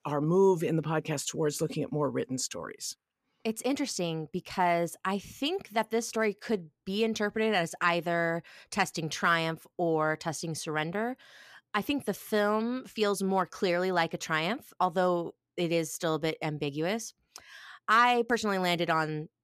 our move in the podcast towards looking at more written stories. It's interesting because I think that this story could be interpreted as either testing triumph or testing surrender. I think the film feels more clearly like a triumph, although it is still a bit ambiguous. I personally landed on